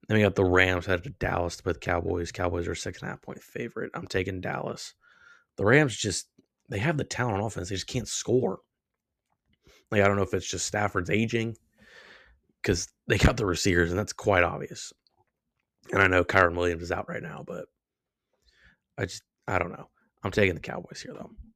Then we got the Rams headed to Dallas to put the Cowboys. Cowboys are a six and a half point favorite. I'm taking Dallas. The Rams just, they have the talent on offense. They just can't score. Like, I don't know if it's just Stafford's aging because they got the receivers, and that's quite obvious. And I know Kyron Williams is out right now, but I just, I don't know. I'm taking the Cowboys here,